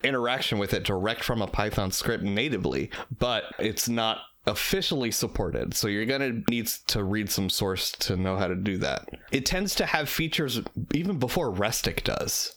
Interaction with it direct from a Python script natively, but it's not officially supported. So you're going to need to read some source to know how to do that. It tends to have features even before Restic does.